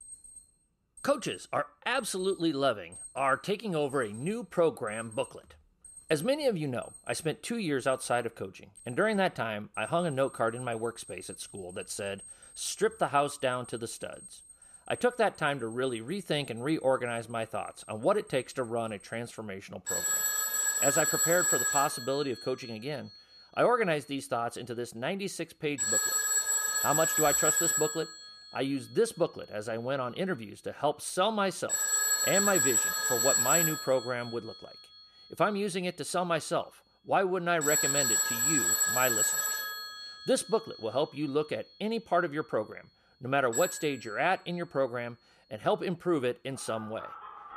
Coaches are absolutely loving our taking over a new program booklet. As many of you know, I spent two years outside of coaching, and during that time, I hung a note card in my workspace at school that said, Strip the house down to the studs. I took that time to really rethink and reorganize my thoughts on what it takes to run a transformational program. As I prepared for the possibility of coaching again, I organized these thoughts into this 96 page booklet. How much do I trust this booklet? I used this booklet as I went on interviews to help sell myself and my vision for what my new program would look like. If I'm using it to sell myself, why wouldn't I recommend it to you, my listeners? This booklet will help you look at any part of your program, no matter what stage you're at in your program, and help improve it in some way.